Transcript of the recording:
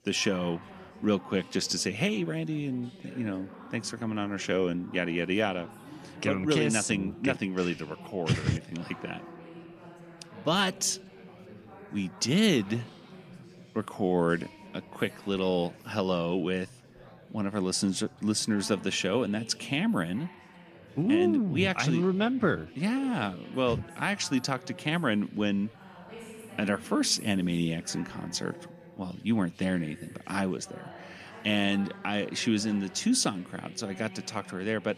the show, real quick, just to say, "Hey, Randy," and you know, thanks for coming on our show, and yada yada yada. Get but really, nothing get- nothing really to record or anything like that. But we did record. A quick little hello with one of our listeners listeners of the show, and that's Cameron. Ooh, and we actually I remember, yeah. Well, I actually talked to Cameron when at our first Animaniacs and concert. Well, you weren't there, Nathan, but I was there, and I she was in the Tucson crowd, so I got to talk to her there. But